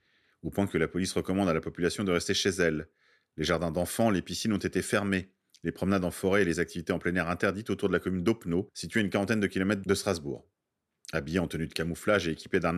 au point que la police recommande à la population de rester chez elle. Les jardins d'enfants, les piscines ont été fermés, les promenades en forêt et les activités en plein air interdites autour de la commune d'Opno, située à une quarantaine de kilomètres de Strasbourg. Habillé en tenue de camouflage et équipé